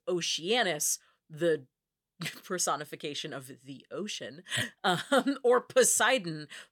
Oceanus, the Personification of the ocean, um, or Poseidon,